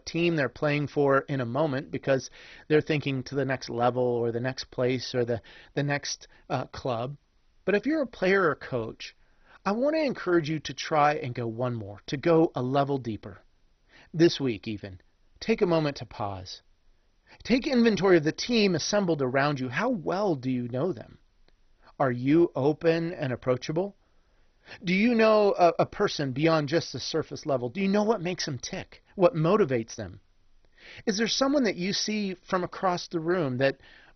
team they're playing for in a moment because they're thinking to the next level or the next place or the, the next uh, club. But if you're a player or coach, I want to encourage you to try and go one more, to go a level deeper this week even. Take a moment to pause. Take inventory of the team assembled around you. How well do you know them? Are you open and approachable? Do you know a, a person beyond just the surface level? Do you know what makes them tick? What motivates them? Is there someone that you see from across the room that